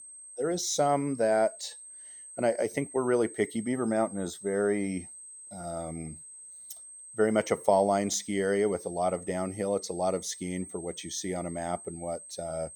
there is some that, and I, I think we're really picky. Beaver Mountain is very, um, very much a fall line ski area with a lot of downhill. It's a lot of skiing for what you see on a map and what